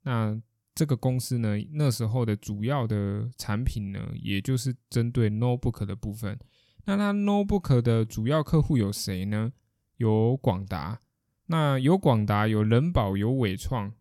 那这个公司呢，那时候的主要的产品呢，也就是针对 notebook 的部分。那它 notebook 的主要客户有谁呢？有广达，那有广达，有人保，有伟创